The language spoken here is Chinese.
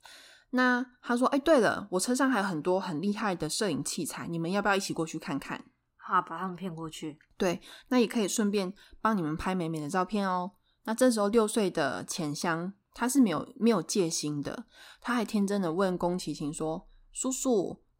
那他说：“哎，对了，我车上还有很多很厉害的摄影器材，你们要不要一起过去看看？”好，把他们骗过去。对，那也可以顺便帮你们拍美美的照片哦。那这时候六岁的浅香他是没有没有戒心的，他还天真的问宫崎勤说：“叔叔